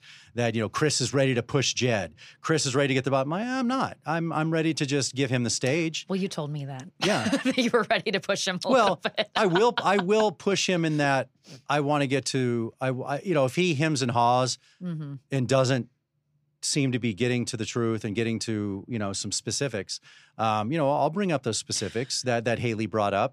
that you know Chris is ready to push Jed Chris is ready to get the bottom I am not I'm I'm ready to just give him the stage well you told me that yeah that you were ready to push him well I will I will push him in that I want to get to I, I you know if he hymns and Haws mm-hmm. and doesn't seem to be getting to the truth and getting to you know some specifics um, you know i'll bring up those specifics that that haley brought up